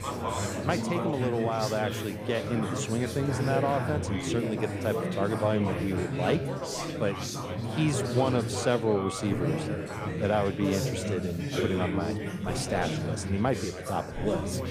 It might take him a little while to actually get into the swing of things in that offense and to certainly get the type of target volume that we would like, but he's one of several receivers that I would be interested in putting on my, my stash list, and he might be at the top of the list.